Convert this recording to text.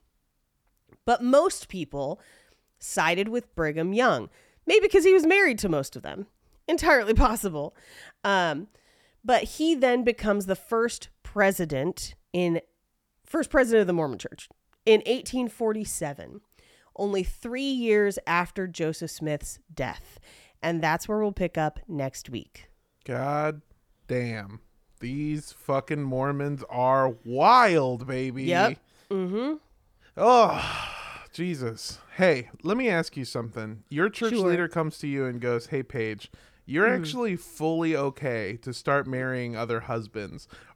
But most people sided with brigham young maybe because he was married to most of them entirely possible um, but he then becomes the first president in first president of the mormon church in 1847 only three years after joseph smith's death and that's where we'll pick up next week god damn these fucking mormons are wild baby yep. mm-hmm oh Jesus, hey, let me ask you something. Your church sure. leader comes to you and goes, "Hey, Paige, you're mm. actually fully okay to start marrying other husbands.